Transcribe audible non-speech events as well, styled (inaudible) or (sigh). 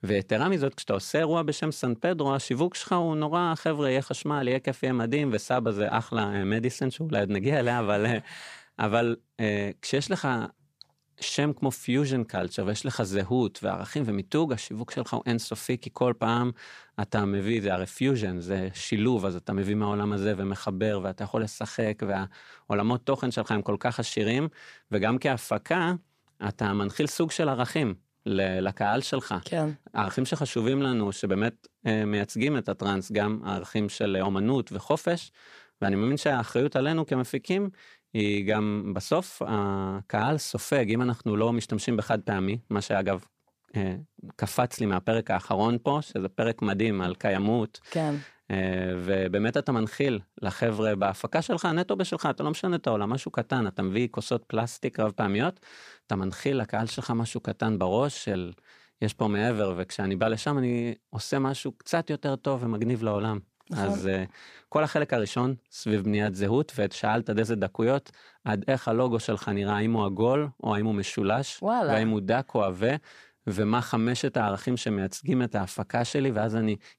ויתרה מזאת כשאתה עושה אירוע בשם סן פדרו השיווק שלך הוא נורא חבר'ה יהיה חשמל יהיה כיף יהיה מדהים וסבא זה אחלה מדיסן שאולי נגיע אליה אבל (laughs) אבל כשיש לך. שם כמו פיוז'ן קלצ'ר ויש לך זהות וערכים ומיתוג השיווק שלך הוא אינסופי כי כל פעם אתה מביא זה הרפיוז'ן זה שילוב אז אתה מביא מהעולם הזה ומחבר ואתה יכול לשחק והעולמות תוכן שלך הם כל כך עשירים וגם כהפקה אתה מנחיל סוג של ערכים לקהל שלך כן. הערכים שחשובים לנו שבאמת מייצגים את הטראנס גם הערכים של אומנות וחופש ואני מאמין שהאחריות עלינו כמפיקים. היא גם בסוף הקהל סופג אם אנחנו לא משתמשים בחד פעמי מה שאגב קפץ לי מהפרק האחרון פה שזה פרק מדהים על קיימות כן. ובאמת אתה מנחיל לחבר'ה בהפקה שלך נטו בשלך אתה לא משנה את העולם משהו קטן אתה מביא כוסות פלסטיק רב פעמיות אתה מנחיל לקהל שלך משהו קטן בראש של יש פה מעבר וכשאני בא לשם אני עושה משהו קצת יותר טוב ומגניב לעולם. אז, (אז), אז uh, כל החלק הראשון סביב בניית זהות ואת שאלת עד איזה דקויות עד איך הלוגו שלך נראה האם הוא עגול או האם הוא משולש. וואלה. (אז) והאם הוא דק או עבה ומה חמשת הערכים שמייצגים את ההפקה שלי ואז אני